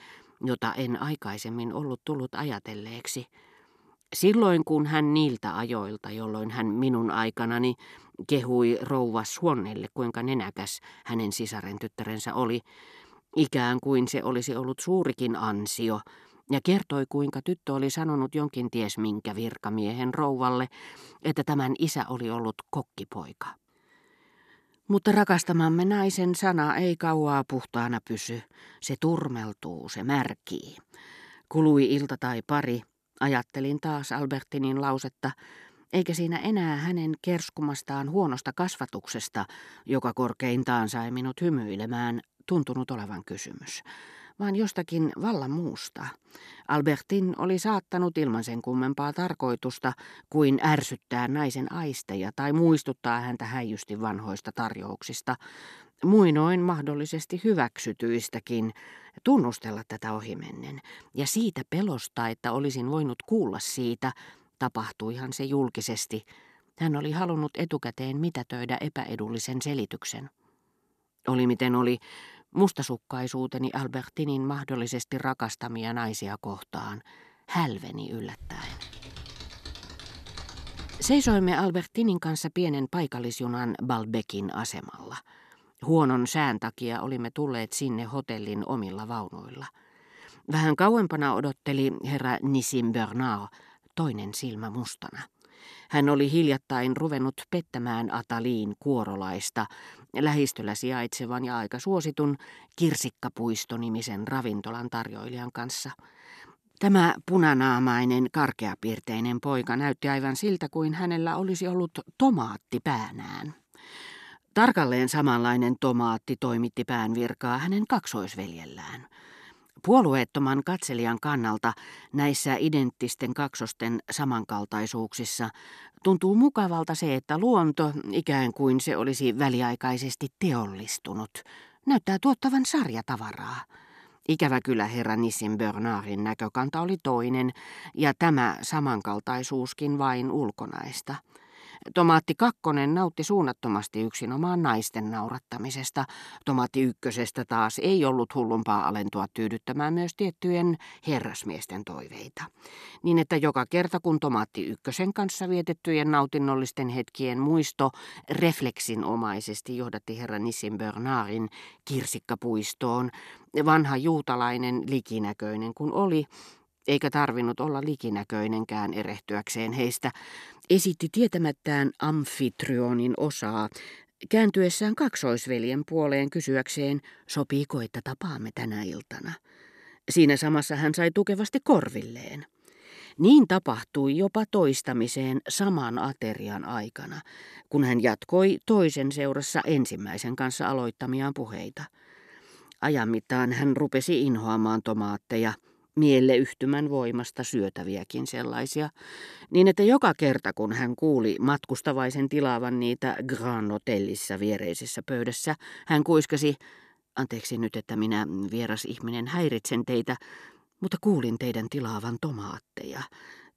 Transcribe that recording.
jota en aikaisemmin ollut tullut ajatelleeksi. Silloin kun hän niiltä ajoilta, jolloin hän minun aikanani kehui rouva suonnelle, kuinka nenäkäs hänen sisaren tyttärensä oli, ikään kuin se olisi ollut suurikin ansio, ja kertoi kuinka tyttö oli sanonut jonkin ties minkä virkamiehen rouvalle, että tämän isä oli ollut kokkipoika. Mutta rakastamamme naisen sana ei kauaa puhtaana pysy, se turmeltuu, se märkii. Kului ilta tai pari, ajattelin taas Albertinin lausetta, eikä siinä enää hänen kerskumastaan huonosta kasvatuksesta, joka korkeintaan sai minut hymyilemään, tuntunut olevan kysymys. Vaan jostakin vallan muusta. Albertin oli saattanut ilman sen kummempaa tarkoitusta kuin ärsyttää naisen aisteja tai muistuttaa häntä häijysti vanhoista tarjouksista, muinoin mahdollisesti hyväksytyistäkin tunnustella tätä ohimennen. Ja siitä pelosta, että olisin voinut kuulla siitä, tapahtuihan se julkisesti. Hän oli halunnut etukäteen mitätöidä epäedullisen selityksen. Oli miten oli mustasukkaisuuteni Albertinin mahdollisesti rakastamia naisia kohtaan. Hälveni yllättäen. Seisoimme Albertinin kanssa pienen paikallisjunan Balbekin asemalla. Huonon sään takia olimme tulleet sinne hotellin omilla vaunuilla. Vähän kauempana odotteli herra Nisim toinen silmä mustana. Hän oli hiljattain ruvennut pettämään Ataliin kuorolaista lähistöllä sijaitsevan ja aika suositun Kirsikkapuisto-nimisen ravintolan tarjoilijan kanssa. Tämä punanaamainen, karkeapiirteinen poika näytti aivan siltä kuin hänellä olisi ollut tomaatti päänään. Tarkalleen samanlainen tomaatti toimitti päänvirkaa hänen kaksoisveljellään. Puolueettoman katselijan kannalta näissä identtisten kaksosten samankaltaisuuksissa tuntuu mukavalta se, että luonto ikään kuin se olisi väliaikaisesti teollistunut. Näyttää tuottavan sarjatavaraa. Ikävä kyllä herra Nissin Börnaarin näkökanta oli toinen ja tämä samankaltaisuuskin vain ulkonaista. Tomaatti kakkonen nautti suunnattomasti yksinomaan naisten naurattamisesta. Tomaatti ykkösestä taas ei ollut hullumpaa alentua tyydyttämään myös tiettyjen herrasmiesten toiveita. Niin että joka kerta kun Tomaatti ykkösen kanssa vietettyjen nautinnollisten hetkien muisto refleksinomaisesti johdatti herra Nissin Bernarin kirsikkapuistoon vanha juutalainen likinäköinen kuin oli – eikä tarvinnut olla likinäköinenkään erehtyäkseen heistä, esitti tietämättään amfitryonin osaa, kääntyessään kaksoisveljen puoleen kysyäkseen, sopiiko, että tapaamme tänä iltana. Siinä samassa hän sai tukevasti korvilleen. Niin tapahtui jopa toistamiseen saman aterian aikana, kun hän jatkoi toisen seurassa ensimmäisen kanssa aloittamiaan puheita. Ajan mittaan hän rupesi inhoamaan tomaatteja yhtymän voimasta syötäviäkin sellaisia. Niin, että joka kerta kun hän kuuli matkustavaisen tilaavan niitä Granotellissa viereisessä pöydässä, hän kuiskasi, anteeksi nyt, että minä vieras ihminen häiritsen teitä, mutta kuulin teidän tilaavan tomaatteja.